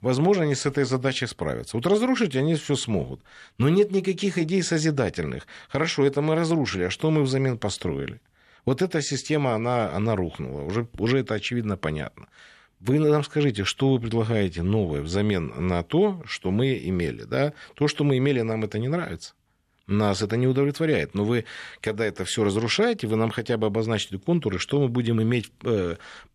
возможно, они с этой задачей справятся. Вот разрушить они все смогут. Но нет никаких идей созидательных. Хорошо, это мы разрушили, а что мы взамен построили? Вот эта система, она, она рухнула, уже, уже это очевидно понятно. Вы нам скажите, что вы предлагаете новое взамен на то, что мы имели. Да? То, что мы имели, нам это не нравится. Нас это не удовлетворяет, но вы, когда это все разрушаете, вы нам хотя бы обозначите контуры, что мы будем иметь